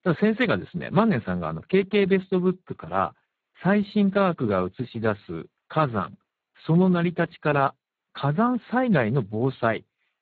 ただ先生がですね万年さんが「k k 経験ベストブックから。最新科学が映し出す火山、その成り立ちから火山災害の防災、